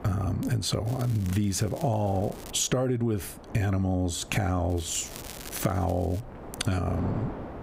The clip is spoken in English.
um, and so on. These have all started with animals, cows, fowl, um,